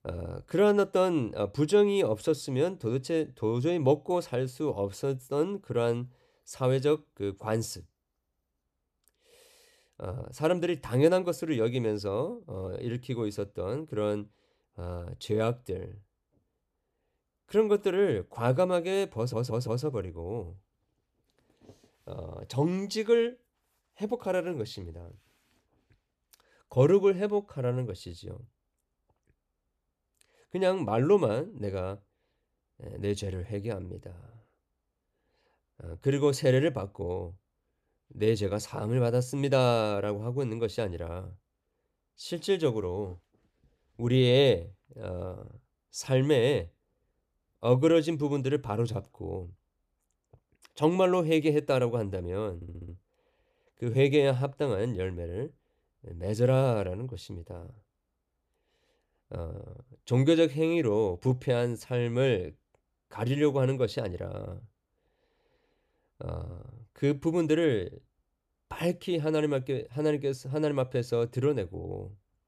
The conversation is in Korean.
그러한 어떤 부정이 없었으면 도대체 도저히 먹고 살수 없었던 그러한 사회적 그~ 관습 어~ 사람들이 당연한 것으로 여기면서 어~ 일으키고 있었던 그런 어~ 죄악들 그런 것들을 과감하게 벗어버리고 정직을 회복하라는 것입니다. 거룩을 회복하라는 것이지요. 그냥 말로만 내가 내 죄를 회개합니다. 그리고 세례를 받고 내 죄가 사함을 받았습니다라고 하고 있는 것이 아니라 실질적으로 우리의 삶에 어그러진 부분들을 바로 잡고 정말로 회개했다라고 한다면 그 회개에 합당한 열매를 맺어라라는 것입니다. 어, 종교적 행위로 부패한 삶을 가리려고 하는 것이 아니라 어, 그 부분들을 밝히 하나님 앞에 하나님 앞에서 드러내고